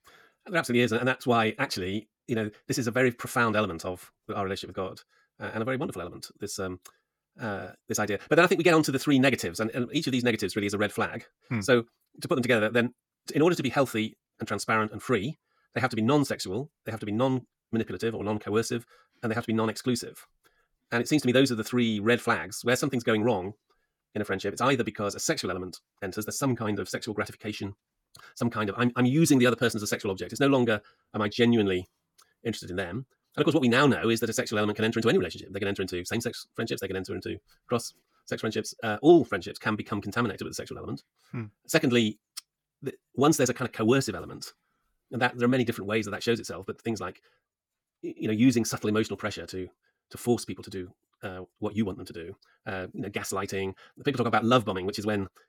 There absolutely is and, and that's why actually you know this is a very profound element of the, our relationship with God uh, and a very wonderful element this um, uh, this idea but then I think we get on to the three negatives and, and each of these negatives really is a red flag hmm. so to put them together then t- in order to be healthy and transparent and free, they have to be non-sexual they have to be non manipulative or non coercive and they have to be non exclusive and it seems to me those are the three red flags where something's going wrong in a friendship it's either because a sexual element enters there's some kind of sexual gratification some kind of i'm i'm using the other person as a sexual object it's no longer am i genuinely interested in them and of course, what we now know is that a sexual element can enter into any relationship. They can enter into same-sex friendships. They can enter into cross-sex friendships. Uh, all friendships can become contaminated with the sexual element. Hmm. Secondly, the, once there's a kind of coercive element, and that there are many different ways that that shows itself, but things like, you know, using subtle emotional pressure to to force people to do uh, what you want them to do, uh, you know, gaslighting. People talk about love bombing, which is when